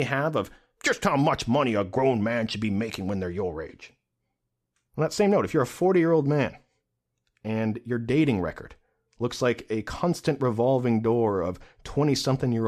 have of just how much money a grown man should be making when they're your age. On that same note, if you're a 40 year old man and your dating record looks like a constant revolving door of 20 something